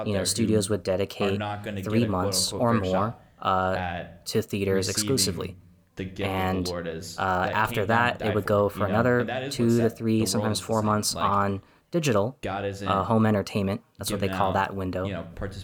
you know, studios would dedicate three months or more uh, to theaters exclusively. And uh, after that, they would go for another two to three, sometimes four months on digital uh, home entertainment. That's what they call that window.